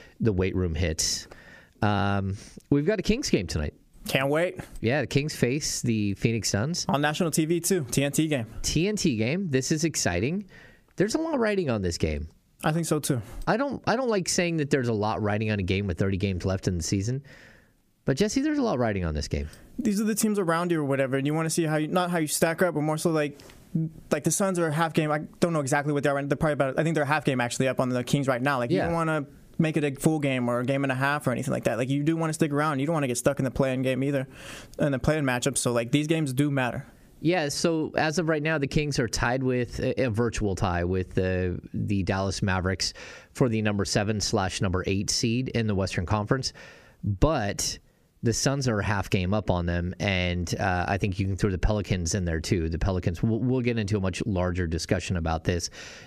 the weight room hits. Um, we've got a Kings game tonight. Can't wait! Yeah, the Kings face the Phoenix Suns on national TV too. TNT game. TNT game. This is exciting. There's a lot riding on this game. I think so too. I don't. I don't like saying that there's a lot riding on a game with 30 games left in the season, but Jesse, there's a lot riding on this game. These are the teams around you, or whatever, and you want to see how you, not how you stack up, but more so like. Like the Suns are a half game. I don't know exactly what they're. They're probably about. I think they're a half game actually up on the Kings right now. Like yeah. you don't want to make it a full game or a game and a half or anything like that. Like you do want to stick around. You don't want to get stuck in the playing game either, and the playing matchup, So like these games do matter. Yeah. So as of right now, the Kings are tied with a virtual tie with the the Dallas Mavericks for the number seven slash number eight seed in the Western Conference, but. The Suns are half game up on them, and uh, I think you can throw the Pelicans in there too. The Pelicans, we'll, we'll get into a much larger discussion about this